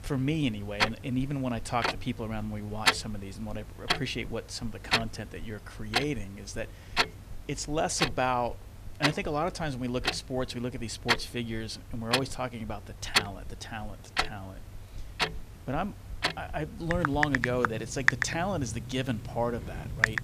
for me anyway and and even when i talk to people around them, we watch some of these and what i appreciate what some of the content that you're creating is that it's less about and i think a lot of times when we look at sports we look at these sports figures and we're always talking about the talent the talent the talent but i'm I've learned long ago that it's like the talent is the given part of that, right?